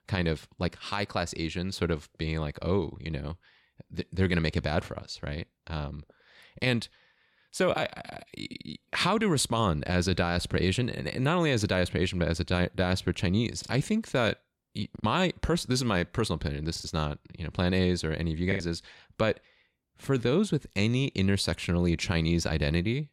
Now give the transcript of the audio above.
kind of like high class Asians sort of being like, oh, you know, th- they're going to make it bad for us, right? Um, and so, I, I, how to respond as a diaspora Asian, and not only as a diaspora Asian but as a di- diaspora Chinese? I think that. My pers- This is my personal opinion. This is not, you know, Plan A's or any of you guys's. But for those with any intersectionally Chinese identity,